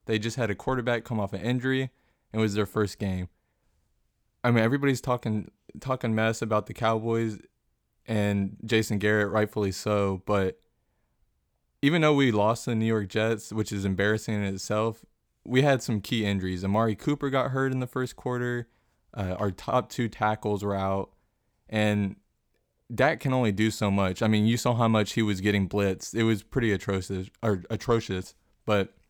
They just had a quarterback come off an injury, and it was their first game. I mean, everybody's talking talking mess about the Cowboys and Jason Garrett, rightfully so. But even though we lost to the New York Jets, which is embarrassing in itself, we had some key injuries. Amari Cooper got hurt in the first quarter. Uh, our top two tackles were out, and. Dak can only do so much. I mean, you saw how much he was getting blitzed. It was pretty atrocious, or atrocious. But